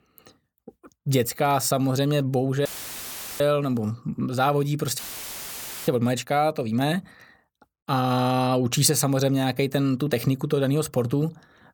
Dětská samozřejmě bohužel, nebo závodí prostě od malečka, to víme. A učí se samozřejmě nějaký ten, tu techniku toho daného sportu,